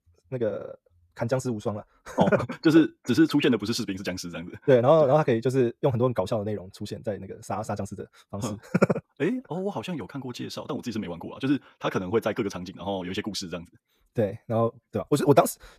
那个砍僵尸无双了。哦 、oh,，就是只是出现的不是士兵，是僵尸这样子。对，然后然后他可以就是用很多搞笑的内容出现在那个杀杀僵尸的方式。哎、嗯，哦、欸，oh, 我好像有看过介绍，但我自己是没玩过啊。就是他可能会在各个场景，然后有一些故事这样子。对，然后对啊，我觉得我当时